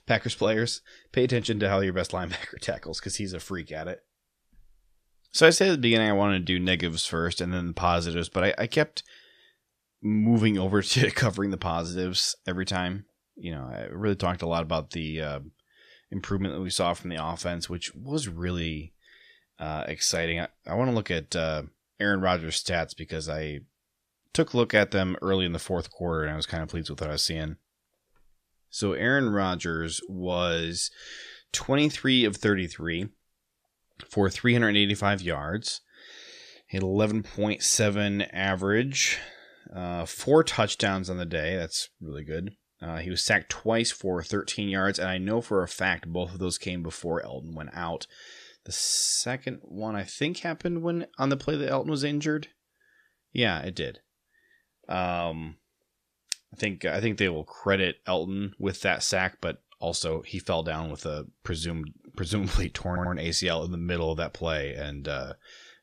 Packers players, pay attention to how your best linebacker tackles because he's a freak at it. So I said at the beginning I wanted to do negatives first and then the positives, but I, I kept moving over to covering the positives every time. You know, I really talked a lot about the uh, improvement that we saw from the offense, which was really uh, exciting. I, I want to look at. Uh, Aaron Rodgers' stats because I took a look at them early in the fourth quarter and I was kind of pleased with what I was seeing. So Aaron Rodgers was twenty-three of thirty-three for three hundred and eighty-five yards, he had eleven-point-seven average, uh, four touchdowns on the day. That's really good. Uh, he was sacked twice for thirteen yards, and I know for a fact both of those came before Elton went out. The second one I think happened when on the play that Elton was injured. Yeah, it did. Um, I think I think they will credit Elton with that sack, but also he fell down with a presumed presumably torn ACL in the middle of that play and uh,